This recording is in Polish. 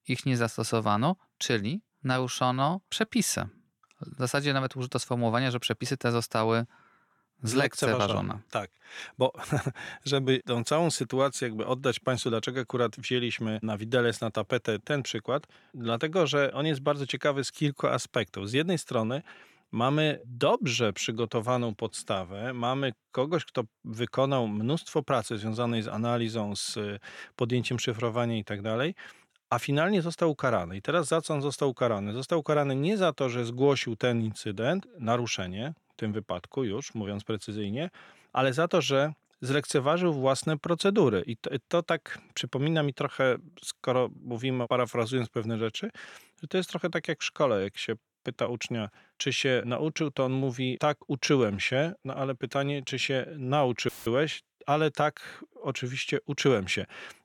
ich nie zastosowano, czyli naruszono przepisy. W zasadzie nawet użyto sformułowania, że przepisy te zostały. Z ważona. Z tak, bo żeby tą całą sytuację, jakby oddać Państwu, dlaczego akurat wzięliśmy na wideles, na tapetę ten przykład, dlatego, że on jest bardzo ciekawy z kilku aspektów. Z jednej strony mamy dobrze przygotowaną podstawę, mamy kogoś, kto wykonał mnóstwo pracy związanej z analizą, z podjęciem szyfrowania i tak dalej, a finalnie został ukarany. I teraz za co on został ukarany? Został ukarany nie za to, że zgłosił ten incydent, naruszenie. W tym wypadku, już mówiąc precyzyjnie, ale za to, że zlekceważył własne procedury. I to, to tak przypomina mi trochę, skoro mówimy, parafrazując pewne rzeczy, że to jest trochę tak jak w szkole. Jak się pyta ucznia, czy się nauczył, to on mówi: Tak, uczyłem się, no ale pytanie, czy się nauczyłeś, ale tak, oczywiście, uczyłem się.